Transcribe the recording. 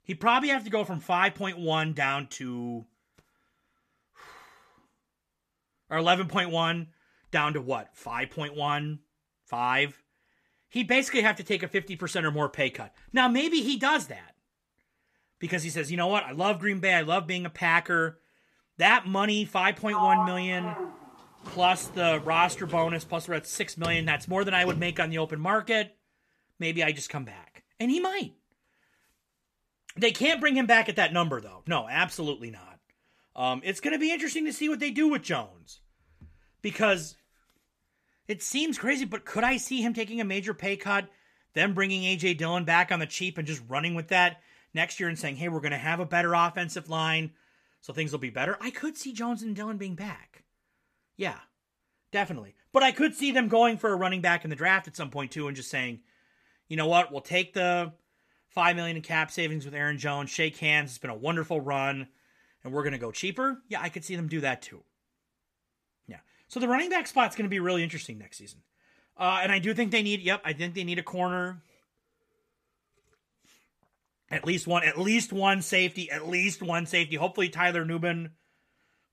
He'd probably have to go from 5.1 down to or 11.1 down to what? 5.15? he basically have to take a 50% or more pay cut. Now, maybe he does that because he says, you know what? I love Green Bay. I love being a Packer. That money, 5.1 million plus the roster bonus plus we're at 6 million, that's more than I would make on the open market. Maybe I just come back. And he might. They can't bring him back at that number, though. No, absolutely not. Um, it's going to be interesting to see what they do with Jones because it seems crazy, but could I see him taking a major pay cut, them bringing A.J. Dillon back on the cheap and just running with that next year and saying, hey, we're going to have a better offensive line. So things will be better. I could see Jones and Dillon being back. Yeah, definitely. But I could see them going for a running back in the draft at some point, too, and just saying, you know what, we'll take the. Five million in cap savings with Aaron Jones. Shake hands. It's been a wonderful run, and we're going to go cheaper. Yeah, I could see them do that too. Yeah. So the running back spot's going to be really interesting next season, uh, and I do think they need. Yep, I think they need a corner, at least one, at least one safety, at least one safety. Hopefully Tyler Newman